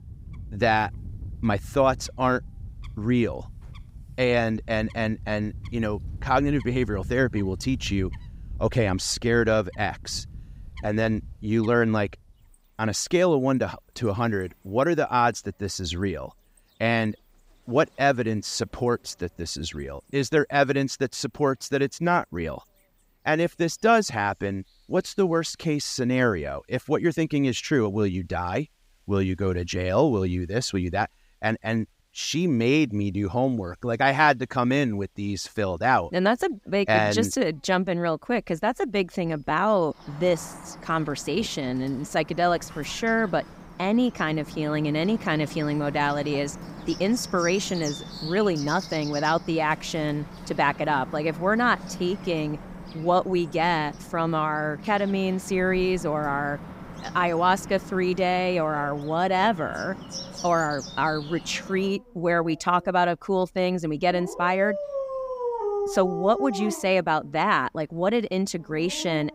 that my thoughts aren't real. And, and, and, and, you know, cognitive behavioral therapy will teach you Okay, I'm scared of X. And then you learn like on a scale of one to a hundred, what are the odds that this is real? And what evidence supports that this is real? Is there evidence that supports that it's not real? And if this does happen, what's the worst case scenario? If what you're thinking is true, will you die? Will you go to jail? Will you this? Will you that? And and she made me do homework. Like I had to come in with these filled out. And that's a big, and, just to jump in real quick, because that's a big thing about this conversation and psychedelics for sure, but any kind of healing and any kind of healing modality is the inspiration is really nothing without the action to back it up. Like if we're not taking what we get from our ketamine series or our ayahuasca three day or our whatever. Or our, our retreat where we talk about a cool things and we get inspired. So what would you say about that? Like what did integration